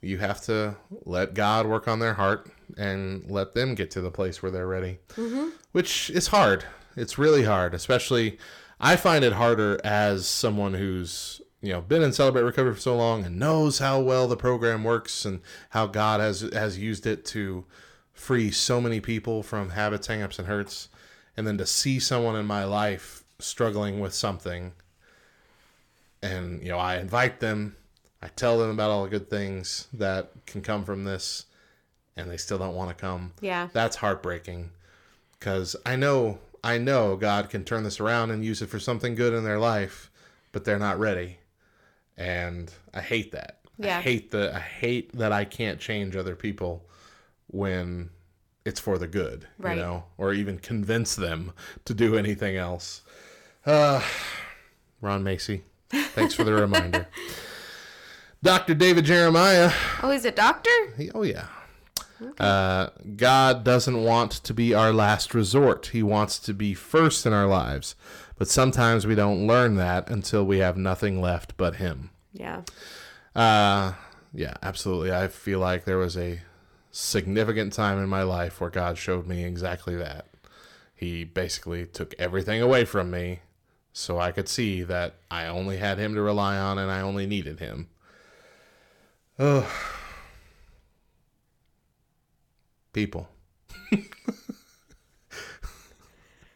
you have to let god work on their heart and let them get to the place where they're ready mm-hmm. which is hard it's really hard especially i find it harder as someone who's you know, been in Celebrate Recovery for so long and knows how well the program works and how God has has used it to free so many people from habits, hangups, and hurts. And then to see someone in my life struggling with something, and you know, I invite them, I tell them about all the good things that can come from this, and they still don't want to come. Yeah, that's heartbreaking. Because I know, I know, God can turn this around and use it for something good in their life, but they're not ready and i hate that yeah. i hate the i hate that i can't change other people when it's for the good right. you know or even convince them to do anything else uh, ron macy thanks for the reminder dr david jeremiah oh he's a doctor he, oh yeah okay. uh god doesn't want to be our last resort he wants to be first in our lives but sometimes we don't learn that until we have nothing left but Him. Yeah. Uh, yeah, absolutely. I feel like there was a significant time in my life where God showed me exactly that. He basically took everything away from me so I could see that I only had Him to rely on and I only needed Him. Oh, people.